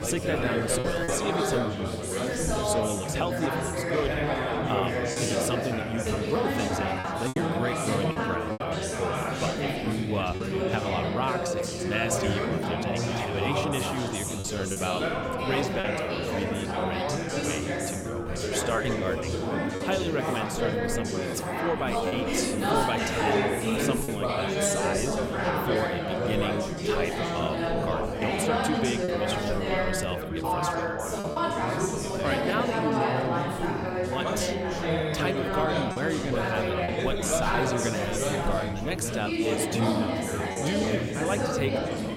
stick that down in the soil, and see if it's something that you can work with. If that soil looks healthy, if it looks good, um, if it's something that you can grow things in, then you're great growing in ground and you're golden. But if you uh, have a lot of rocks, if it's nasty, or if there's any contamination issues that you're concerned about, raised beds are a really great way to go and if you're starting gardening highly recommend starting with something that's four by eight four by ten something like that size for a beginning type of garden don't start too big or else you'll overwhelm yourself and get frustrated all right now that you know what type of garden where you're going to have it like what size you're going to have for your garden the next step is to do i like to take